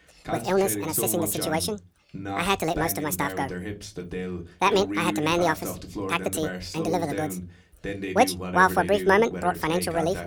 with illness and assessing the situation, I had to let most of my staff go. That meant I had to man the office, pack the tea, and deliver the goods, which, while for a brief moment, brought financial relief.